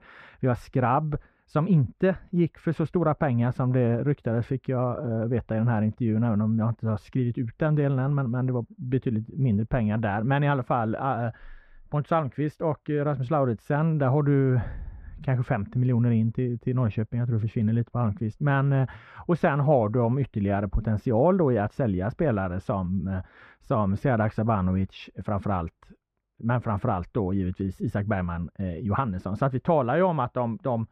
vi har Skrabb som inte gick för så stora pengar som det ryktades, fick jag uh, veta i den här intervjun, även om jag inte har skrivit ut den delen än Men, men det var betydligt mindre pengar där. Men i alla fall, uh, Pontus Almqvist och uh, Rasmus Lauritsen, där har du kanske 50 miljoner in till, till Norrköping. Jag tror det försvinner lite på Almqvist. Men, uh, och sen har de ytterligare potential då i att sälja spelare som uh, Sead Haksabanovic framförallt men framförallt då givetvis Isak Bergman eh, Johansson. Så att vi talar ju om att de, de